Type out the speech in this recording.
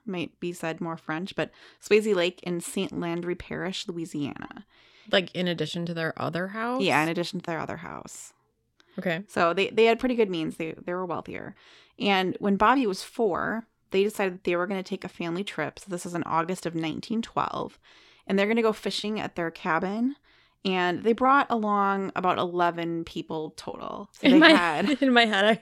might be said more French, but Swayze Lake in St. Landry Parish, Louisiana. Like in addition to their other house? Yeah, in addition to their other house. Okay. So they, they had pretty good means, they, they were wealthier. And when Bobby was four, they decided that they were going to take a family trip. So this is in August of 1912, and they're going to go fishing at their cabin. And they brought along about 11 people total. So in, they my had, head, in my head, I,